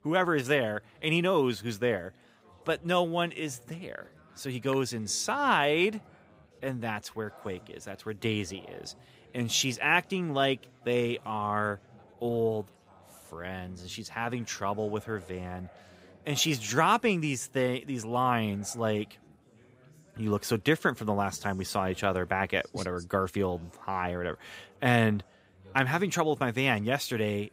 whoever is there, and he knows who's there, but no one is there. So he goes inside, and that's where Quake is. That's where Daisy is, and she's acting like they are old friends and she's having trouble with her van and she's dropping these th- these lines like you look so different from the last time we saw each other back at whatever Garfield High or whatever. And I'm having trouble with my van. Yesterday